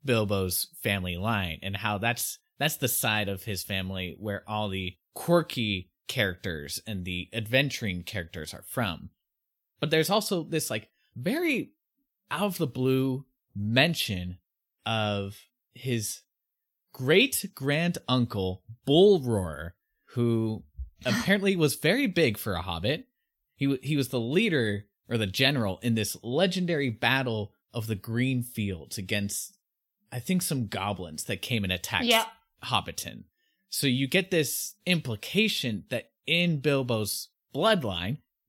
Bilbo's family line, and how that's that's the side of his family where all the quirky characters and the adventuring characters are from. But there's also this like very out of the blue mention of his great grand uncle Bullroarer, who. Apparently he was very big for a hobbit. He w- he was the leader or the general in this legendary battle of the green fields against, I think, some goblins that came and attacked yep. Hobbiton. So you get this implication that in Bilbo's bloodline